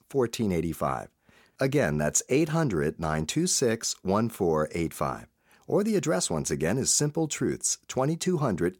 Again, that's 800 926 1485. Or the address, once again, is Simple Truths, 2200